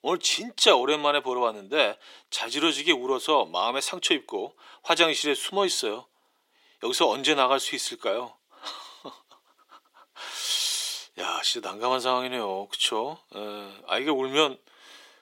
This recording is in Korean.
오늘 진짜 오랜만에 보러 왔는데 자지러지게 울어서 마음에 상처 입고 화장실에 숨어 있어요. 여기서 언제 나갈 수 있을까요? 야, 진짜 난감한 상황이네요. 그렇죠? 아이가 울면